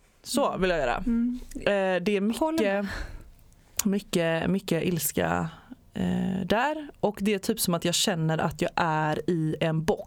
Så vill jag göra. Mm. Mm. Det är mycket, mycket, mycket ilska där och det är typ som att jag känner att jag är i en